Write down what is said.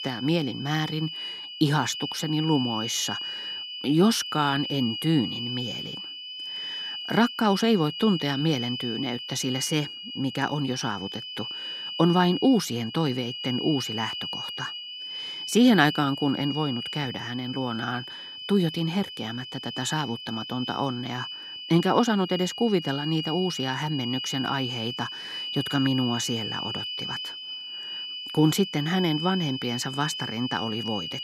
mielin määrin ihastukseni lumoissa, joskaan en tyynin mielin. Rakkaus ei voi tuntea mielentyyneyttä, sillä se, mikä on jo saavutettu, on vain uusien toiveitten uusi lähtökohta. Siihen aikaan, kun en voinut käydä hänen luonaan, tuijotin herkeämättä tätä saavuttamatonta onnea, enkä osannut edes kuvitella niitä uusia hämmennyksen aiheita, jotka minua siellä odottivat. Kun sitten hänen vanhempiensa vastarinta oli